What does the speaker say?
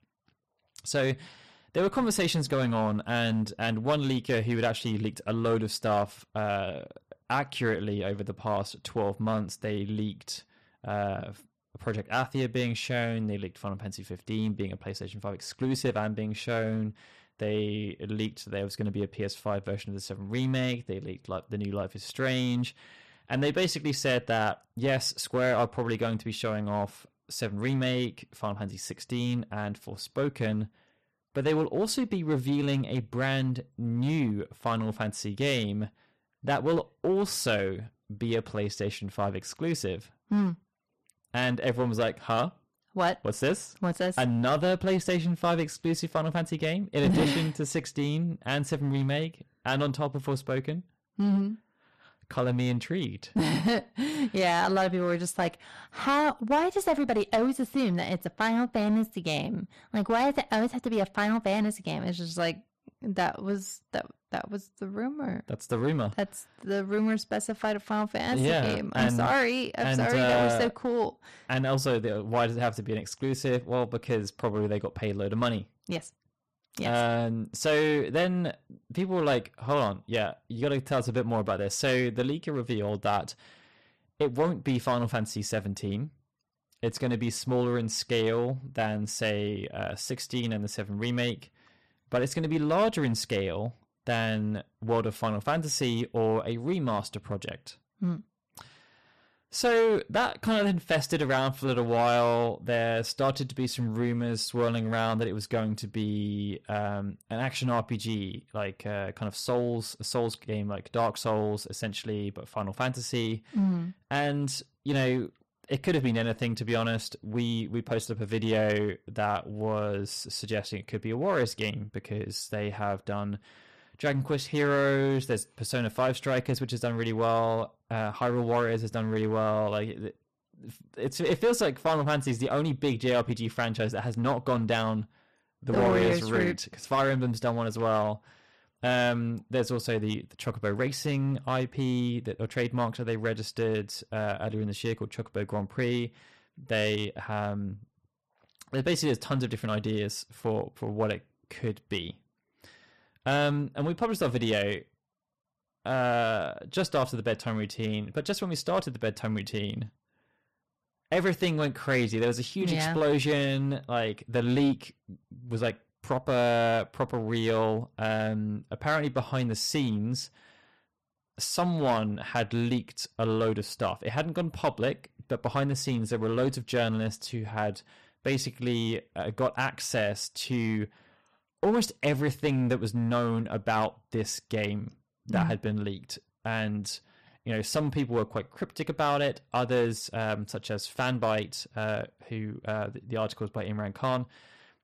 So, there were conversations going on, and and one leaker who had actually leaked a load of stuff uh, accurately over the past 12 months. They leaked uh, Project Athia being shown, they leaked Final Fantasy 15 being a PlayStation 5 exclusive and being shown. They leaked that there was going to be a PS5 version of the 7 Remake. They leaked like the new Life is Strange. And they basically said that, yes, Square are probably going to be showing off 7 Remake, Final Fantasy 16, and Forspoken. But they will also be revealing a brand new Final Fantasy game that will also be a PlayStation 5 exclusive. Hmm. And everyone was like, huh? What? What's this? What's this? Another PlayStation 5 exclusive Final Fantasy game in addition to 16 and 7 Remake and on top of four Spoken, hmm. Color me intrigued. yeah, a lot of people were just like, how, why does everybody always assume that it's a Final Fantasy game? Like, why does it always have to be a Final Fantasy game? It's just like, that was that. That was the rumor. That's the rumor. That's the rumor. Specified a Final Fantasy yeah, game. I'm and, sorry. I'm and, sorry. Uh, that was so cool. And also, the, why does it have to be an exclusive? Well, because probably they got paid a load of money. Yes. Yes. Um, so then people were like, "Hold on, yeah, you got to tell us a bit more about this." So the leaker revealed that it won't be Final Fantasy 17. It's going to be smaller in scale than say uh, 16 and the Seven Remake. But it's going to be larger in scale than World of Final Fantasy or a remaster project. Mm. So that kind of infested around for a little while. There started to be some rumors swirling around that it was going to be um, an action RPG, like a kind of Souls, a Souls game like Dark Souls, essentially, but Final Fantasy. Mm. And, you know. It could have been anything to be honest. We we posted up a video that was suggesting it could be a Warriors game because they have done Dragon Quest Heroes, there's Persona 5 Strikers which has done really well, uh Hyrule Warriors has done really well. Like it, it's it feels like Final Fantasy is the only big JRPG franchise that has not gone down the, the Warriors, Warriors route because Fire Emblem's done one as well. Um there's also the, the Chocobo Racing IP that or trademarks that they registered uh earlier in this year called Chocobo Grand Prix. They um there's basically there's tons of different ideas for, for what it could be. Um and we published our video uh just after the bedtime routine. But just when we started the bedtime routine, everything went crazy. There was a huge yeah. explosion, like the leak was like proper proper real um apparently behind the scenes someone had leaked a load of stuff it hadn't gone public but behind the scenes there were loads of journalists who had basically uh, got access to almost everything that was known about this game that mm-hmm. had been leaked and you know some people were quite cryptic about it others um such as fanbite uh who uh, the articles by Imran Khan